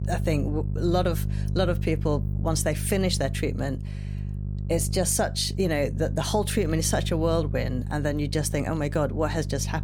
I think a lot of a lot of people once they finish their treatment it's just such you know that the whole treatment is such a whirlwind and then you just think oh my god what has just